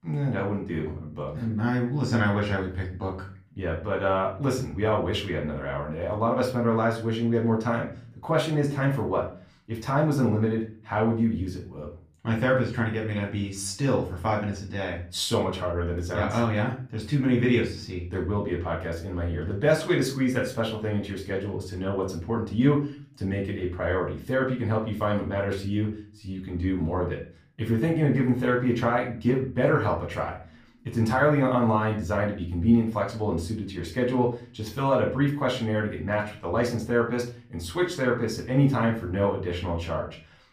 No, nah, I wouldn't do a book. And I, listen, I wish I would pick book. Yeah, but uh, listen, we all wish we had another hour in a day. A lot of us spend our lives wishing we had more time. The question is time for what? If time was unlimited, how would you use it? Whoa. My therapist is trying to get me to be still for five minutes a day. So much harder than it sounds. Yeah. Oh, yeah? There's too many videos to see. There will be a podcast in my ear. The best way to squeeze that special thing into your schedule is to know what's important to you to make it a priority. Therapy can help you find what matters to you so you can do more of it. If you're thinking of giving therapy a try, give BetterHelp a try it's entirely online designed to be convenient flexible and suited to your schedule just fill out a brief questionnaire to get matched with a licensed therapist and switch therapists at any time for no additional charge